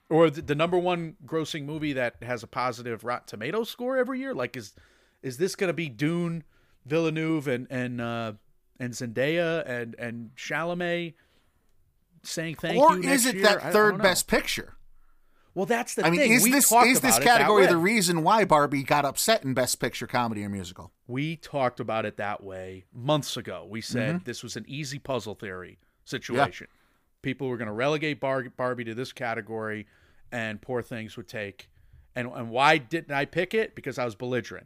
or the, the number one grossing movie that has a positive Rotten Tomatoes score every year like is is this gonna be Dune Villeneuve and and, uh, and Zendaya and and Chalamet saying thank or you or is it year? that I, third I best picture well, that's the thing. I mean, thing. Is, we this, is this category the reason why Barbie got upset in Best Picture, Comedy or Musical? We talked about it that way months ago. We said mm-hmm. this was an easy puzzle theory situation. Yeah. People were going to relegate Barbie to this category, and poor things would take. And, and why didn't I pick it? Because I was